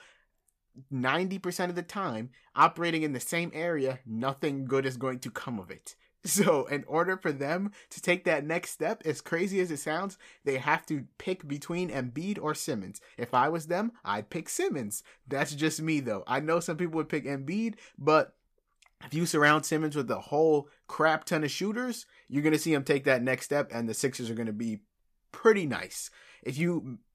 ninety percent of the time, operating in the same area, nothing good is going to come of it. So, in order for them to take that next step, as crazy as it sounds, they have to pick between Embiid or Simmons. If I was them, I'd pick Simmons. That's just me, though. I know some people would pick Embiid, but if you surround Simmons with a whole crap ton of shooters, you're gonna see him take that next step, and the Sixers are gonna be. Pretty nice. If you